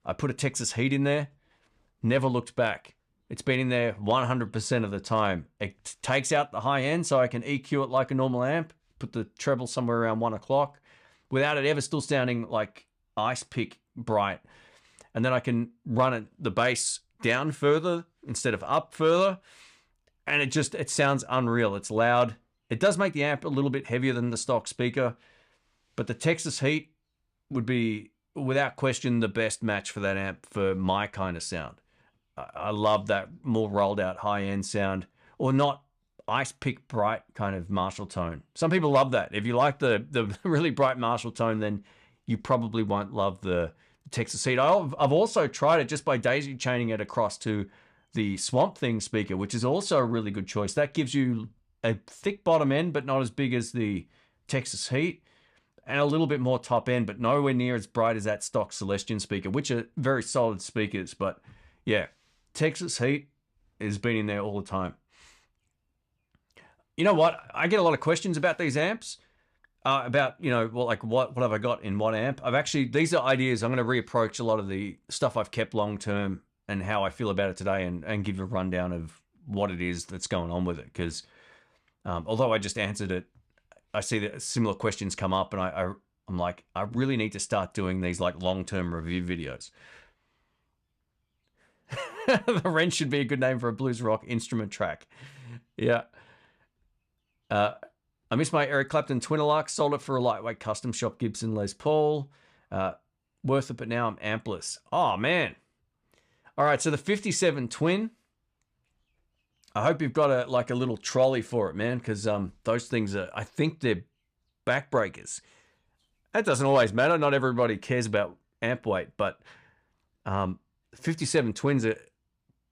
I put a Texas Heat in there, never looked back it's been in there 100% of the time it takes out the high end so i can eq it like a normal amp put the treble somewhere around 1 o'clock without it ever still sounding like ice pick bright and then i can run it, the bass down further instead of up further and it just it sounds unreal it's loud it does make the amp a little bit heavier than the stock speaker but the texas heat would be without question the best match for that amp for my kind of sound I love that more rolled out high end sound or not ice pick bright kind of Marshall tone. Some people love that. If you like the the really bright Marshall tone, then you probably won't love the, the Texas Heat. I've, I've also tried it just by daisy chaining it across to the Swamp Thing speaker, which is also a really good choice. That gives you a thick bottom end, but not as big as the Texas Heat and a little bit more top end, but nowhere near as bright as that stock Celestian speaker, which are very solid speakers, but yeah. Texas Heat has been in there all the time. You know what? I get a lot of questions about these amps, uh, about, you know, well, like what, what have I got in what amp? I've actually, these are ideas. I'm going to reapproach a lot of the stuff I've kept long term and how I feel about it today and, and give a rundown of what it is that's going on with it. Because um, although I just answered it, I see that similar questions come up and I, I, I'm like, I really need to start doing these like long term review videos. the wrench should be a good name for a blues rock instrument track. Yeah. Uh I missed my Eric Clapton twin alark, sold it for a lightweight custom shop, Gibson Les Paul. Uh worth it, but now I'm ampless. Oh man. Alright, so the 57 twin. I hope you've got a like a little trolley for it, man. Because um those things are, I think they're backbreakers. That doesn't always matter. Not everybody cares about amp weight, but um. 57 twins